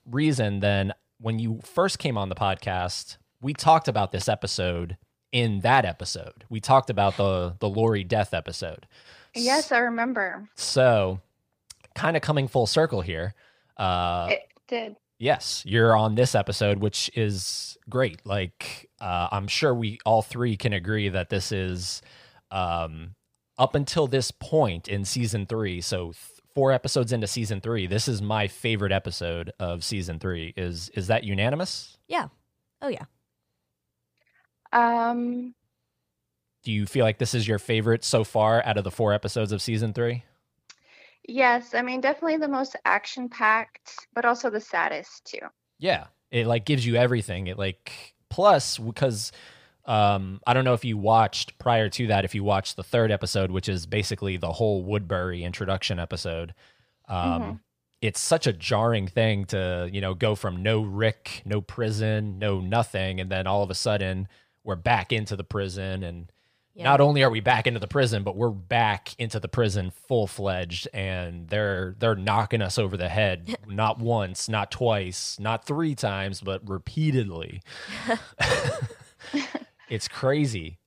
reason than when you first came on the podcast we talked about this episode in that episode we talked about the the Lori death episode yes I remember so kind of coming full circle here uh it did yes you're on this episode which is great like uh, I'm sure we all three can agree that this is um up until this point in season 3. So, th- four episodes into season 3, this is my favorite episode of season 3 is is that unanimous? Yeah. Oh, yeah. Um Do you feel like this is your favorite so far out of the four episodes of season 3? Yes, I mean, definitely the most action-packed, but also the saddest too. Yeah. It like gives you everything. It like plus because um, I don't know if you watched prior to that, if you watched the third episode, which is basically the whole Woodbury introduction episode. Um, mm-hmm. it's such a jarring thing to you know go from no Rick, no prison, no nothing, and then all of a sudden we're back into the prison. And yeah. not only are we back into the prison, but we're back into the prison full fledged, and they're they're knocking us over the head not once, not twice, not three times, but repeatedly. It's crazy